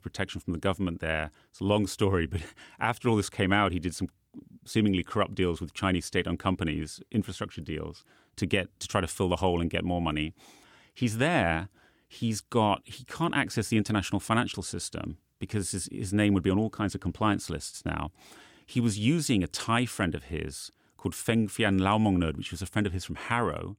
protection from the government there it's a long story but after all this came out he did some seemingly corrupt deals with chinese state-owned companies infrastructure deals to get to try to fill the hole and get more money he's there He's got. He can't access the international financial system because his, his name would be on all kinds of compliance lists. Now, he was using a Thai friend of his called Feng Fian Lao which was a friend of his from Harrow,